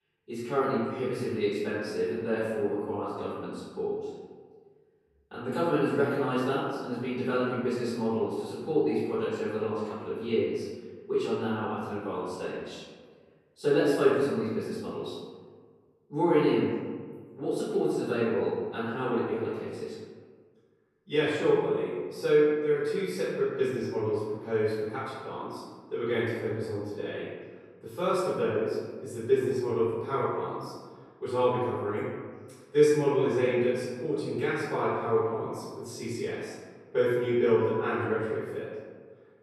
is currently prohibitively expensive and therefore requires government support. And the government has recognised that and has been developing business models to support these projects over the last couple of years, which are now at an advanced stage. So let's focus on these business models. Rory and Ian, what support is available and how will it be allocated? Yeah, sure, Ollie. So there are two separate business models proposed for capture plants that we're going to focus on today. The first of those is the business model for power plants, which I'll be covering. This model is aimed at supporting gas fired power plants with CCS, both new build and retrofit.